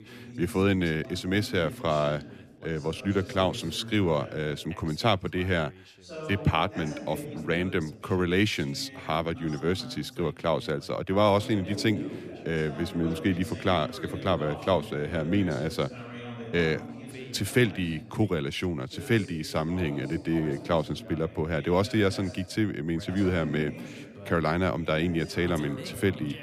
Vi har fået en uh, sms her fra uh, uh, vores lytter Claus, som skriver uh, som kommentar på det her. Department of Random Correlations, Harvard University, skriver Claus altså. Og det var også en af de ting, uh, hvis man måske lige skal forklare, hvad Claus uh, her mener. Altså uh, tilfældige korrelationer, tilfældige sammenhænge, er det det, uh, Claus han spiller på her. Det var også det, jeg sådan gik til med interviewet her med. Carolina, om der er egentlig at tale om en tilfældig